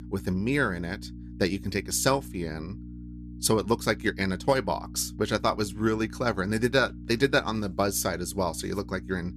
with a mirror in it that you can take a selfie in so it looks like you're in a toy box which i thought was really clever and they did that they did that on the buzz side as well so you look like you're in